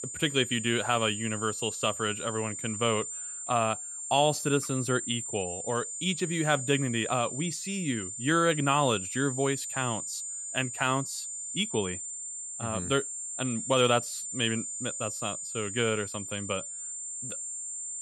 particularly if you do have a universal suffrage, everyone can vote. Uh, all citizens are equal or each of you have dignity. Uh, we see you. You're acknowledged. Your voice counts and counts equally. Mm-hmm. Uh, they and whether that's maybe that's not so good or something, but th-